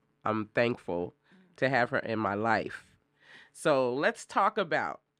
i'm thankful to have her in my life so let's talk about